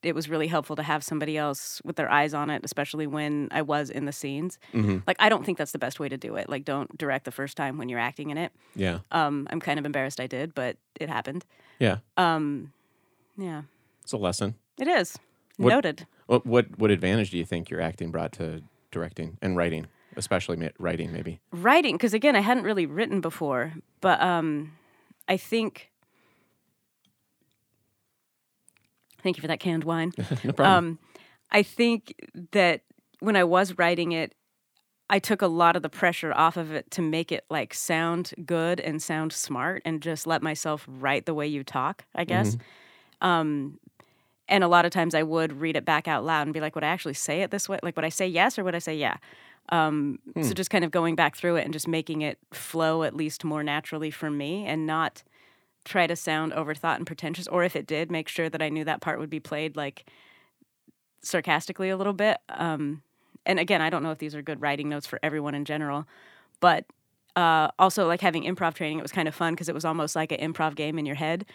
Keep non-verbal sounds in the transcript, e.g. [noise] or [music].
it was really helpful to have somebody else with their eyes on it, especially when I was in the scenes. Mm-hmm. Like I don't think that's the best way to do it. Like don't direct the first time when you're acting in it. Yeah, um, I'm kind of embarrassed I did, but it happened. Yeah. Um, yeah. It's a lesson. It is what- noted. What, what what advantage do you think your acting brought to directing and writing, especially writing? Maybe writing, because again, I hadn't really written before. But um, I think, thank you for that canned wine. [laughs] no problem. Um, I think that when I was writing it, I took a lot of the pressure off of it to make it like sound good and sound smart, and just let myself write the way you talk. I guess. Mm-hmm. Um, and a lot of times, I would read it back out loud and be like, "Would I actually say it this way? Like, would I say yes or would I say yeah?" Um, hmm. So just kind of going back through it and just making it flow at least more naturally for me, and not try to sound overthought and pretentious. Or if it did, make sure that I knew that part would be played like sarcastically a little bit. Um, and again, I don't know if these are good writing notes for everyone in general, but. Uh, also like having improv training, it was kind of fun because it was almost like an improv game in your head